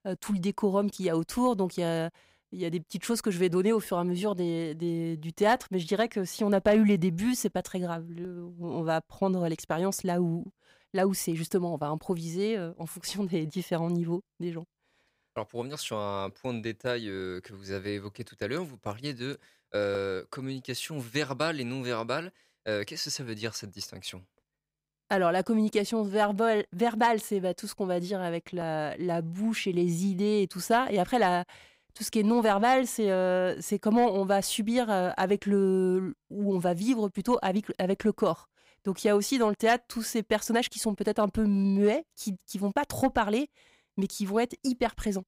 euh, tout le décorum qu'il y a autour. Donc il y a, il y a des petites choses que je vais donner au fur et à mesure des, des, du théâtre. Mais je dirais que si on n'a pas eu les débuts, c'est pas très grave. Le, on va prendre l'expérience là où, là où c'est. Justement, on va improviser euh, en fonction des différents niveaux des gens. Alors pour revenir sur un point de détail que vous avez évoqué tout à l'heure, vous parliez de euh, communication verbale et non verbale. Euh, qu'est-ce que ça veut dire cette distinction Alors la communication verbale, verbale c'est bah, tout ce qu'on va dire avec la, la bouche et les idées et tout ça. Et après, la, tout ce qui est non verbal, c'est, euh, c'est comment on va subir où on va vivre plutôt avec, avec le corps. Donc il y a aussi dans le théâtre tous ces personnages qui sont peut-être un peu muets, qui ne vont pas trop parler. Mais qui vont être hyper